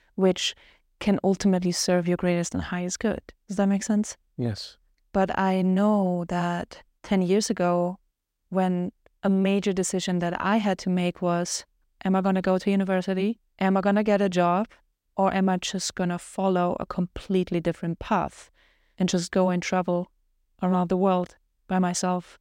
which can ultimately serve your greatest and highest good. Does that make sense? Yes. But I know that 10 years ago, when a major decision that I had to make was Am I going to go to university? Am I going to get a job? Or am I just going to follow a completely different path and just go and travel around the world by myself